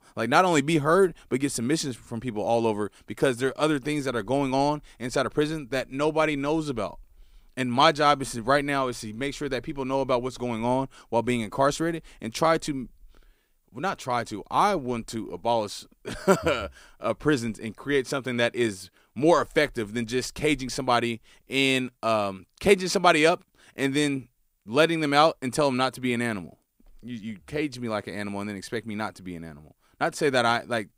Like not only be heard, but get submissions from people all over because there are other things that are going on inside a prison that nobody knows about. And my job is to right now is to make sure that people know about what's going on while being incarcerated and try to. Well, not try to. I want to abolish uh, prisons and create something that is more effective than just caging somebody in, um, caging somebody up, and then letting them out and tell them not to be an animal. You, you cage me like an animal and then expect me not to be an animal. Not to say that I like